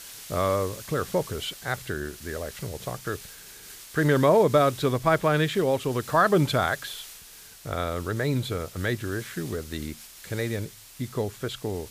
uh, a clear focus after the election. We'll talk to Premier Moe, about uh, the pipeline issue, also the carbon tax uh, remains a, a major issue with the Canadian Eco Fiscal